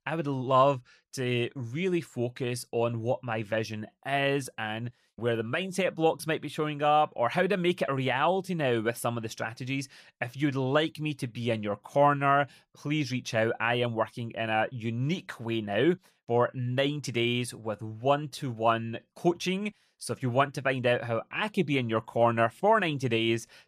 I would love to really focus on what my vision is and where the mindset blocks might be showing up, or how to make it a reality now with some of the strategies. If you'd like me to be in your corner, please reach out. I am working in a unique way now for 90 days with one to one coaching. So if you want to find out how I could be in your corner for 90 days